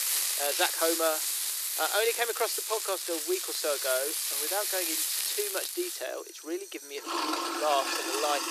Uh, Zach Homer. I only came across the podcast a week or so ago and without going into too much detail it's really given me a few laughs in a